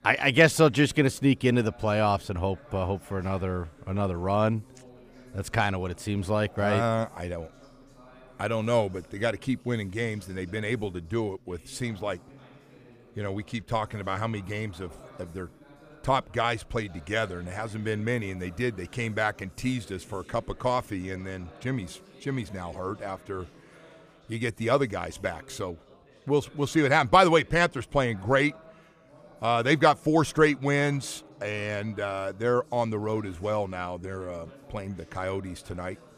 I guess they're just going to sneak into the playoffs and hope uh, hope for another another run. That's kind of what it seems like, right? Uh, I don't, I don't know, but they got to keep winning games, and they've been able to do it with. Seems like, you know, we keep talking about how many games of of their top guys played together, and it hasn't been many. And they did—they came back and teased us for a cup of coffee, and then Jimmy's Jimmy's now hurt after. You get the other guys back. So we'll we'll see what happens. By the way, Panthers playing great. Uh, they've got four straight wins and uh, they're on the road as well now. They're uh, playing the Coyotes tonight.